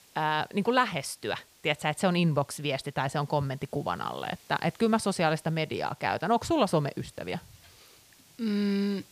Ää, niin kuin lähestyä. Tiedätkö että se on inbox-viesti tai se on kommentti kuvan alle. Että, että kyllä mä sosiaalista mediaa käytän. Onko sulla someystäviä?